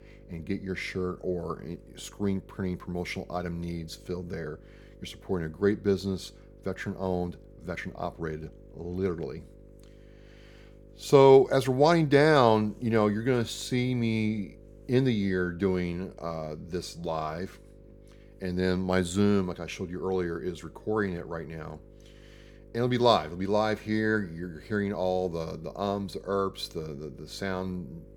and get your shirt or screen printing promotional item needs filled there. You're supporting a great business, veteran-owned, veteran-operated, literally. So as we're winding down, you know, you're going to see me in the year doing uh, this live and then my zoom like i showed you earlier is recording it right now and it'll be live it'll be live here you're hearing all the the ums the erps the, the the sound